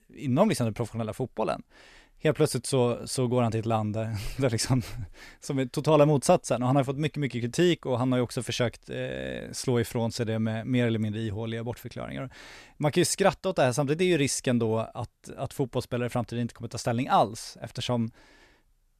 inom liksom den professionella fotbollen. Helt plötsligt så, så går han till ett land där, där liksom, som är totala motsatsen och han har fått mycket, mycket kritik och han har ju också försökt eh, slå ifrån sig det med mer eller mindre ihåliga bortförklaringar. Man kan ju skratta åt det här, samtidigt är ju risken då att, att fotbollsspelare i framtiden inte kommer ta ställning alls eftersom